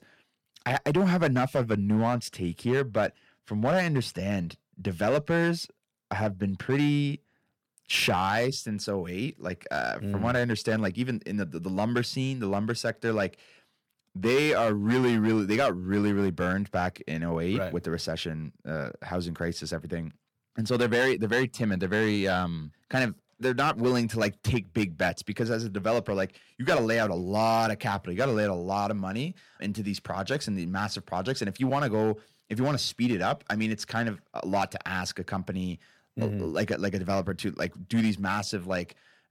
I, I don't have enough of a nuanced take here. But from what I understand, developers have been pretty shy since 08. Like uh, mm. from what I understand, like even in the the, the lumber scene, the lumber sector, like they are really, really. They got really, really burned back in 08 with the recession, uh, housing crisis, everything. And so they're very, they're very timid. They're very, um, kind of. They're not willing to like take big bets because, as a developer, like you got to lay out a lot of capital. You got to lay out a lot of money into these projects and these massive projects. And if you want to go, if you want to speed it up, I mean, it's kind of a lot to ask a company, mm-hmm. a, like a like a developer, to like do these massive like